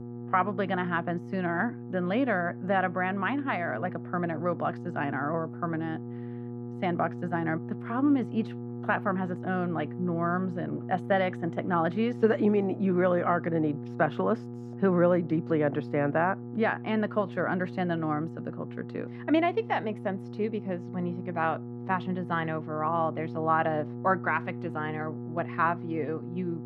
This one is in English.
probably going to happen sooner than later, that a brand might hire like a permanent Roblox designer or a permanent sandbox designer. The problem is each Platform has its own like norms and aesthetics and technologies. So, that you mean you really are going to need specialists who really deeply understand that? Yeah. And the culture, understand the norms of the culture too. I mean, I think that makes sense too, because when you think about fashion design overall, there's a lot of, or graphic design or what have you, you